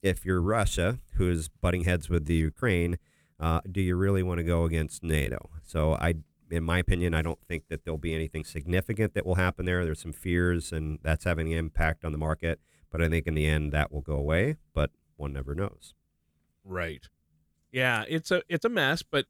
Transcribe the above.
if you're Russia, who's butting heads with the Ukraine, uh, do you really want to go against NATO? So, I, in my opinion, I don't think that there'll be anything significant that will happen there. There's some fears, and that's having an impact on the market. But I think in the end, that will go away. But one never knows. Right. Yeah, it's a, it's a mess. But